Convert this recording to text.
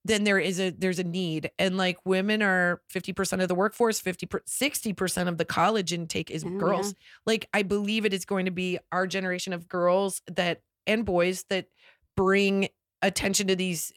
then there is a there's a need and like women are 50% of the workforce 50 per, 60% of the college intake is mm, girls yeah. like i believe it is going to be our generation of girls that and boys that bring attention to these